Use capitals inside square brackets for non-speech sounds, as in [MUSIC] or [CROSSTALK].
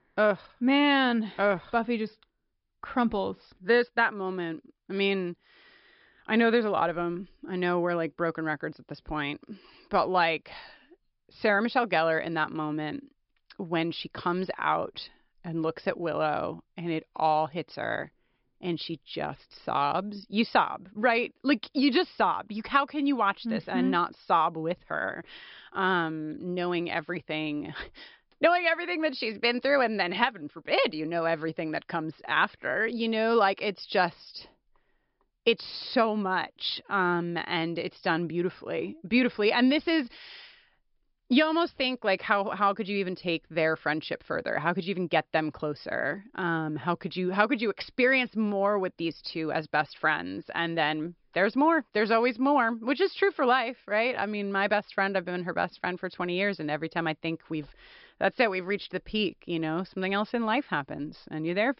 oh man, Ugh. Buffy just crumples. This that moment, I mean. I know there's a lot of them. I know we're like broken records at this point. But like Sarah Michelle Geller in that moment when she comes out and looks at Willow and it all hits her and she just sobs. You sob, right? Like you just sob. You how can you watch this mm-hmm. and not sob with her? Um knowing everything. [LAUGHS] knowing everything that she's been through and then heaven forbid you know everything that comes after, you know? Like it's just it's so much um and it's done beautifully beautifully and this is you almost think like how how could you even take their friendship further how could you even get them closer um, how could you how could you experience more with these two as best friends and then there's more there's always more which is true for life right i mean my best friend i've been her best friend for 20 years and every time i think we've that's it we've reached the peak you know something else in life happens and you're there